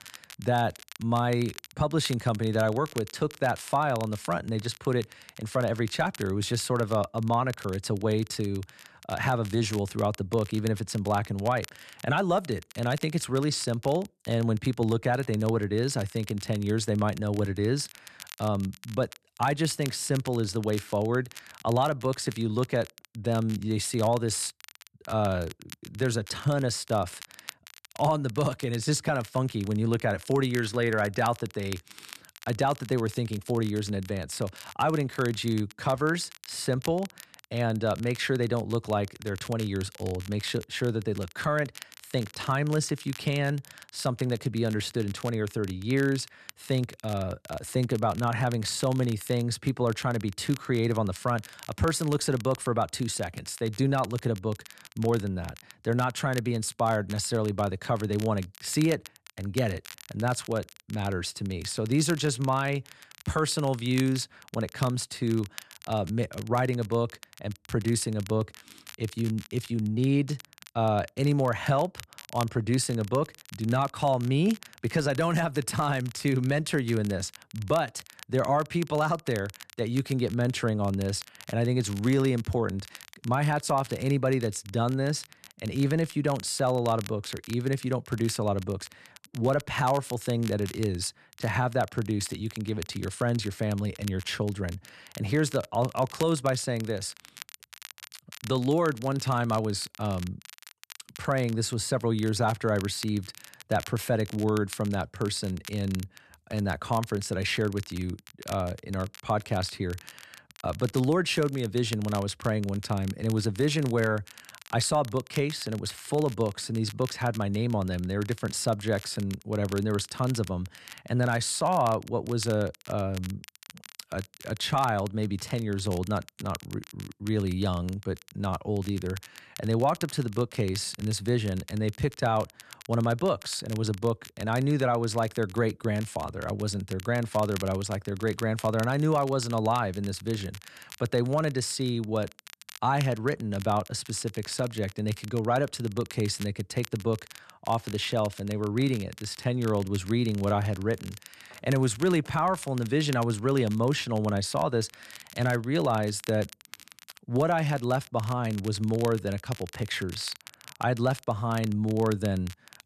that my publishing company that I work with took that file on the front and they just put it in front of every chapter. It was just sort of a, a moniker. It's a way to uh, have a visual throughout the book, even if it's in black and white. And I loved it. And I think it's really simple. And when people look at it, they know what it is. I think in ten years they might know what it is. Um, but I just think simple is the way forward. A lot of books, if you look at them, you see all this uh there's a ton of stuff on the book and it's just kind of funky when you look at it 40 years later i doubt that they i doubt that they were thinking 40 years in advance so i would encourage you covers simple and uh, make sure they don't look like they're twenty years old. Make sh- sure that they look current. Think timeless if you can. Something that could be understood in twenty or thirty years. Think uh, uh, think about not having so many things. People are trying to be too creative on the front. A person looks at a book for about two seconds. They do not look at a book more than that. They're not trying to be inspired necessarily by the cover. They want to see it and get it, and that's what matters to me. So these are just my personal views when it comes to. Uh, writing a book and producing a book. If you, if you need uh, any more help on producing a book, do not call me because I don't have the time to mentor you in this. But there are people out there that you can get mentoring on this. And I think it's really important. My hat's off to anybody that's done this. And even if you don't sell a lot of books or even if you don't produce a lot of books, what a powerful thing that it is to have that produced that you can give it to your friends, your family, and your children. And here's the: I'll, I'll close by saying this. The Lord, one time I was um, praying. This was several years after I received that prophetic word from that person in in that conference that I shared with you uh, in our podcast here. Uh, but the Lord showed me a vision when I was praying one time, and it was a vision where. I saw a bookcase, and it was full of books. And these books had my name on them. There were different subjects and whatever, and there was tons of them. And then I saw what was a um, a, a child, maybe ten years old, not not re- really young, but not old either. And they walked up to the bookcase in this vision, and they picked out one of my books. And it was a book, and I knew that I was like their great grandfather. I wasn't their grandfather, but I was like their great grandfather. And I knew I wasn't alive in this vision, but they wanted to see what. I had written about a specific subject, and they could go right up to the bookcase and they could take the book off of the shelf and they were reading it. This 10 year old was reading what I had written, and it was really powerful in the vision. I was really emotional when I saw this, and I realized that what I had left behind was more than a couple pictures. I had left behind more than